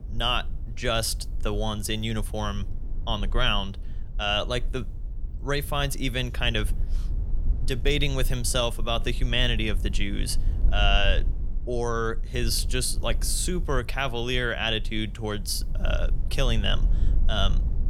not just the ones in uniform on the ground uh, like the ray finds even kind of debating with himself about the humanity of the jews uh, or his just like super cavalier attitude towards uh killing them um,